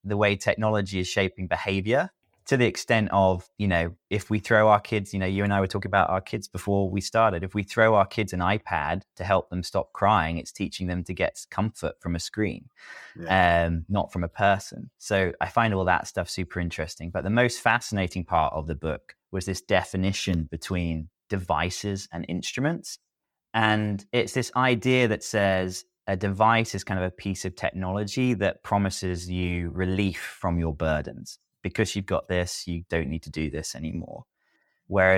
the way technology is shaping behavior to the extent of, you know, if we throw our kids, you know, you and I were talking about our kids before we started, if we throw our kids an iPad to help them stop crying, it's teaching them to get comfort from a screen, yeah. um, not from a person. So, I find all that stuff super interesting, but the most fascinating part of the book was this definition between devices and instruments. And it's this idea that says a device is kind of a piece of technology that promises you relief from your burdens. Because you've got this, you don't need to do this anymore.